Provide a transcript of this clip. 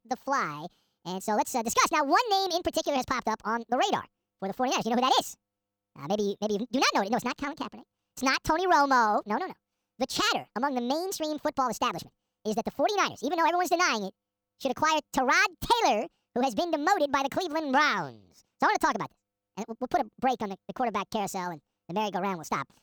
the fly. And so let's uh, discuss. Now, one name in particular has popped up on the radar for the 49ers. Do you know who that is? Maybe uh, Maybe you maybe do not know it. No, it's not Colin Kaepernick, it's not Tony Romo. No, no, no. The chatter among the mainstream football establishment is that the 49ers, even though everyone's denying it, should acquire Terod Taylor, who has been demoted by the Cleveland Browns. So I wanted to talk about this. And we'll, we'll put a break on the, the quarterback carousel, and the merry-go-round will stop.